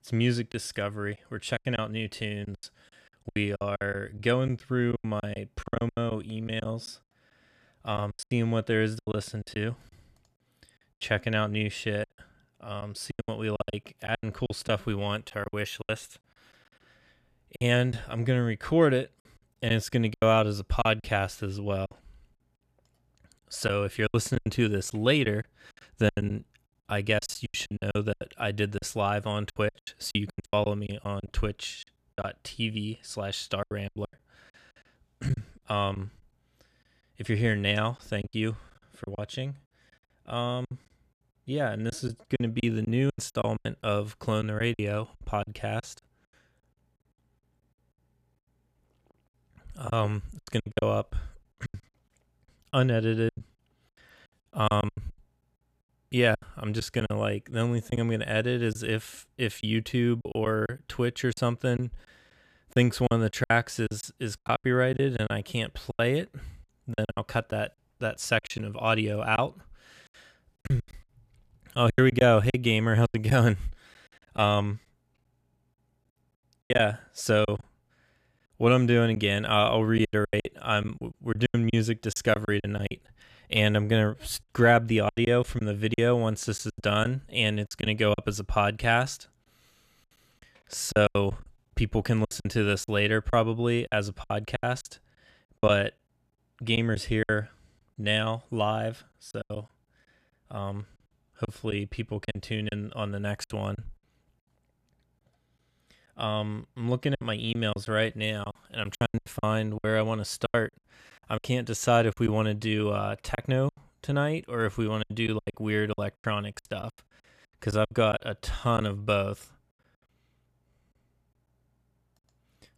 music discovery. We're checking out new tunes. We are going through my promo emails, um, seeing what there is to listen to. Checking out new shit, um, seeing what we like, adding cool stuff we want to our wish list, and I'm going to record it. And it's going to go out as a podcast as well. So if you're listening to this later, then I guess you should know that I did this live on Twitch. So you can follow me on twitch.tv slash Star Rambler. um, if you're here now, thank you for watching. Um, yeah, and this is going to be the new installment of Clone the Radio podcast. Um it's going to go up unedited. Um yeah, I'm just going to like the only thing I'm going to edit is if if YouTube or Twitch or something thinks one of the tracks is is copyrighted and I can't play it, then I'll cut that that section of audio out. oh, here we go. Hey gamer, how's it going? um Yeah, so what I'm doing again? I'll reiterate. I'm we're doing music discovery tonight, and I'm gonna grab the audio from the video once this is done, and it's gonna go up as a podcast, so people can listen to this later, probably as a podcast. But gamers here now live, so um, hopefully people can tune in on the next one. Um, I'm looking at my emails right now and I'm trying to find where I want to start. I can't decide if we want to do uh, techno tonight or if we want to do like weird electronic stuff because I've got a ton of both.